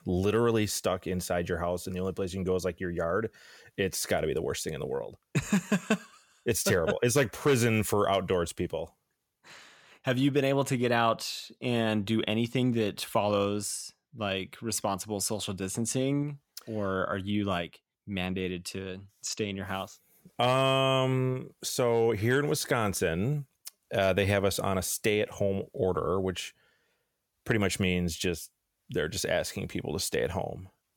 literally stuck inside your house and the only place you can go is like your yard, it's got to be the worst thing in the world. it's terrible. It's like prison for outdoors people. Have you been able to get out and do anything that follows like responsible social distancing or are you like mandated to stay in your house? Um so here in Wisconsin, uh, they have us on a stay-at-home order, which pretty much means just they're just asking people to stay at home